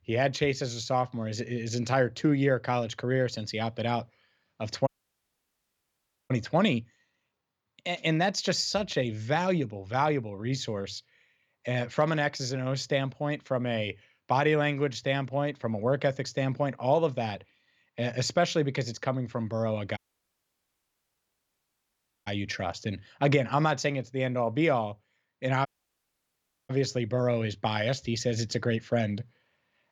he had Chase as a sophomore, his, his entire two year college career since he opted out of 2020. And that's just such a valuable, valuable resource, uh, from an X's and O standpoint, from a body language standpoint, from a work ethic standpoint. All of that, especially because it's coming from Burrow, a guy you trust. And again, I'm not saying it's the end-all, be-all. And obviously, Burrow is biased. He says it's a great friend.